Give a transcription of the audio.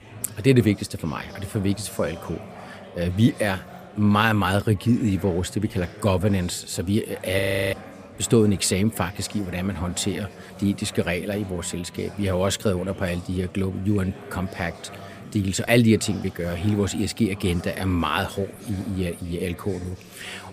Og det er det vigtigste for mig, og det er det vigtigste for LK. Uh, vi er meget, meget rigide i vores, det vi kalder governance. Så vi alle bestået en eksamen faktisk i, hvordan man håndterer de etiske regler i vores selskab. Vi har jo også skrevet under på alle de her Global UN Compact deals, og alle de her ting, vi gør. Hele vores ESG-agenda er meget hård i, i, i, LK nu.